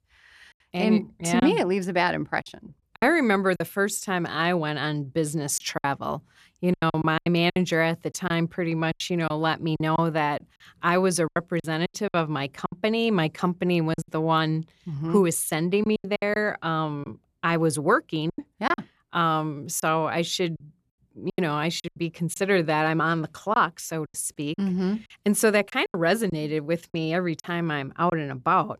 And, and to yeah. me, it leaves a bad impression. I remember the first time I went on business travel. You know, my manager at the time pretty much, you know, let me know that I was a representative of my company. My company was the one mm-hmm. who was sending me there. Um, I was working. Yeah. Um, so I should you know i should be considered that i'm on the clock so to speak mm-hmm. and so that kind of resonated with me every time i'm out and about